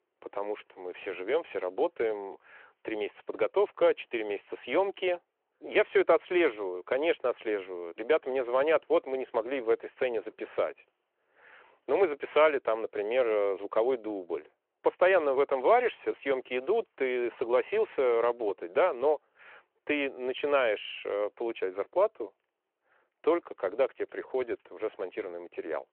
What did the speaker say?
потому что мы все живем, все работаем. Три месяца подготовка, четыре месяца съемки. Я все это отслеживаю, конечно, отслеживаю. Ребята мне звонят, вот мы не смогли в этой сцене записать. Но мы записали там, например, звуковой дубль. Постоянно в этом варишься, съемки идут, ты согласился работать, да, но ты начинаешь получать зарплату только когда к тебе приходит уже смонтированный материал.